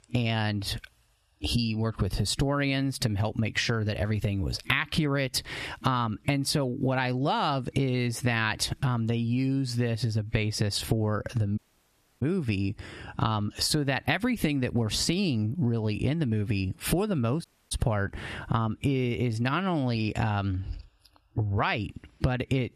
And he worked with historians to help make sure that everything was accurate, um, and so what I love is that um, they use this as a basis for the movie, um, so that everything that we're seeing really in the movie, for the most part, um, is not only um, right, but it